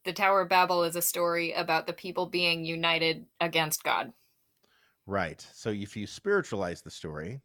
the Tower of Babel is a story about the people being united against God. Right. So if you spiritualize the story,